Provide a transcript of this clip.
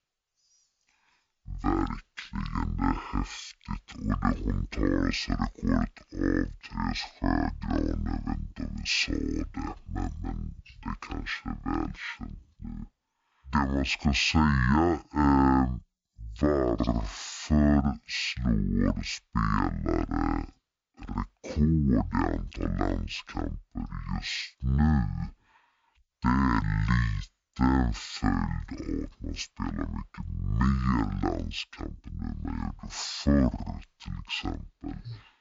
Verkligen. Det är häftigt. Och det, hon tar alltså rekordet av Therese Sjögran. Jag vet inte om vi sa det, men, men det kanske är välkänt nu. Det man ska säga eh, varför slår spelare rekord i antal landskamper just nu? Det är lite en följd av att man spelar mycket mer landskamper nu än man gjorde förr. till exempel.